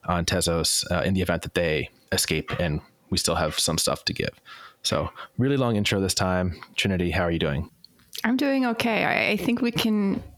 on Tezos in the event that they escape and we still have some stuff to give. So, really long intro this time. Trinity, how are you doing? I'm doing okay. I think we can